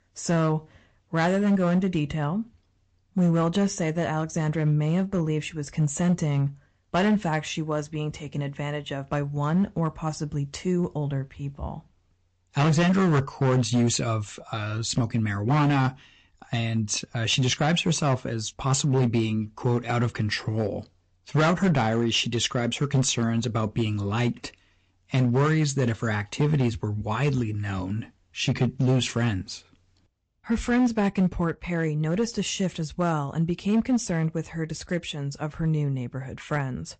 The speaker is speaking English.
so rather than go into detail we will just say that alexandra may have believed she was consenting but in fact, she was being taken advantage of by one or possibly two older people. Alexandra records use of uh, smoking marijuana, and uh, she describes herself as possibly being, quote, out of control. Throughout her diary, she describes her concerns about being liked and worries that if her activities were widely known, she could lose friends. Her friends back in Port Perry noticed a shift as well and became concerned with her descriptions of her new neighborhood friends.